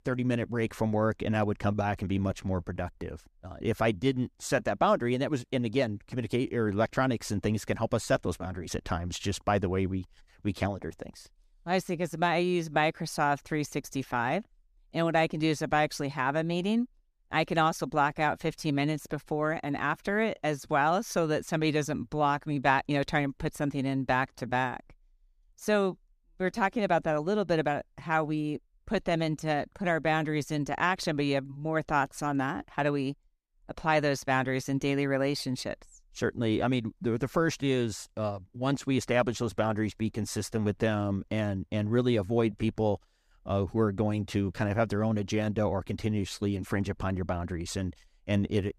30 minute break from work and i would come back and be much more productive uh, if i didn't set that boundary and that was and again communicate or electronics and things can help us set those boundaries at times just by the way we we calendar things well, i see because i use microsoft 365 and what i can do is if i actually have a meeting i can also block out 15 minutes before and after it as well so that somebody doesn't block me back you know trying to put something in back to back so we we're talking about that a little bit about how we put them into put our boundaries into action. But you have more thoughts on that. How do we apply those boundaries in daily relationships? Certainly. I mean, the, the first is uh, once we establish those boundaries, be consistent with them, and and really avoid people uh, who are going to kind of have their own agenda or continuously infringe upon your boundaries. And and it